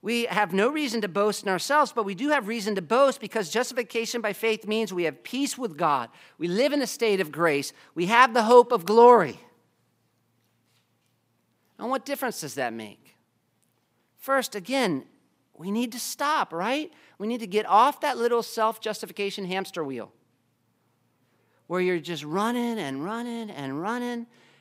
We have no reason to boast in ourselves, but we do have reason to boast because justification by faith means we have peace with God. We live in a state of grace. We have the hope of glory. And what difference does that make? First, again, we need to stop, right? We need to get off that little self justification hamster wheel. Where you're just running and running and running